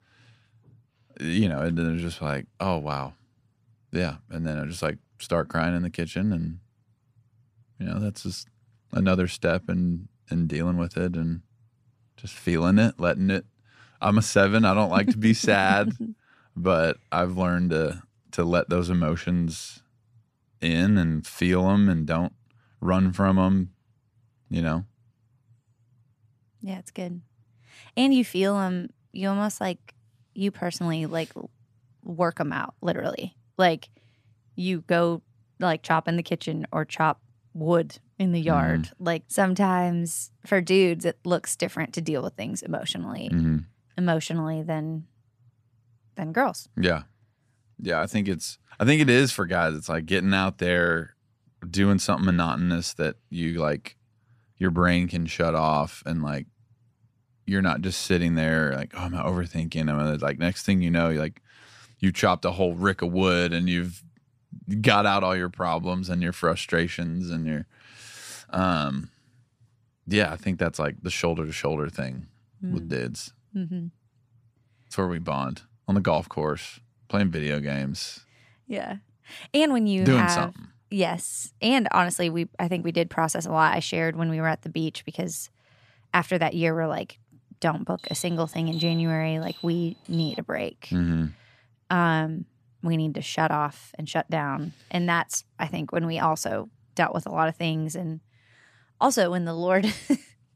you know, and then just like, oh wow, yeah, and then I just like start crying in the kitchen, and you know, that's just another step in in dealing with it and just feeling it, letting it. I'm a seven; I don't like to be sad, but I've learned to to let those emotions in and feel them, and don't run from them. You know. Yeah, it's good and you feel them you almost like you personally like work them out literally like you go like chop in the kitchen or chop wood in the yard mm-hmm. like sometimes for dudes it looks different to deal with things emotionally mm-hmm. emotionally than than girls yeah yeah i think it's i think it is for guys it's like getting out there doing something monotonous that you like your brain can shut off and like You're not just sitting there like oh I'm overthinking. I'm like next thing you know you like you chopped a whole rick of wood and you've got out all your problems and your frustrations and your um yeah I think that's like the shoulder to shoulder thing Mm -hmm. with dids. That's where we bond on the golf course playing video games. Yeah, and when you doing something. Yes, and honestly we I think we did process a lot. I shared when we were at the beach because after that year we're like. Don't book a single thing in January. Like we need a break. Mm-hmm. Um, we need to shut off and shut down. And that's, I think, when we also dealt with a lot of things. And also when the Lord